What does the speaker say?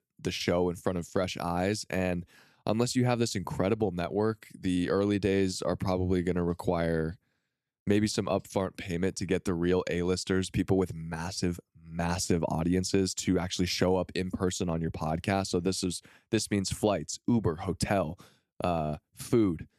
the show in front of fresh eyes. And unless you have this incredible network, the early days are probably going to require maybe some upfront payment to get the real a listers, people with massive, massive audiences, to actually show up in person on your podcast. So this is this means flights, Uber, hotel, uh, food.